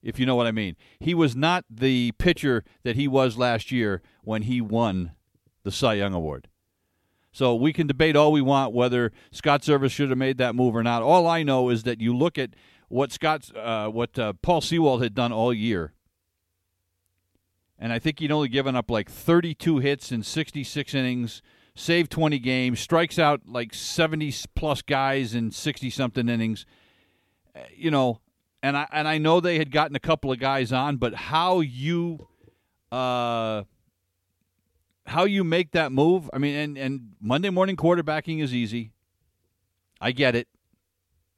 If you know what I mean, he was not the pitcher that he was last year when he won the Cy Young Award. So we can debate all we want whether Scott Service should have made that move or not. All I know is that you look at. What Scott's, uh, what uh, Paul Sewall had done all year, and I think he'd only given up like 32 hits in 66 innings, saved 20 games, strikes out like 70 plus guys in 60 something innings. You know, and I and I know they had gotten a couple of guys on, but how you, uh, how you make that move? I mean, and, and Monday morning quarterbacking is easy. I get it